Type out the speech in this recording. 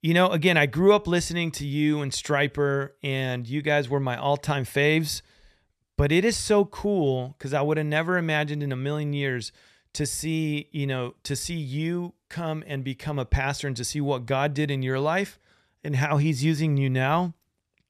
you know, again, I grew up listening to you and Striper, and you guys were my all time faves. But it is so cool because I would have never imagined in a million years to see, you know, to see you. Come and become a pastor, and to see what God did in your life, and how He's using you now.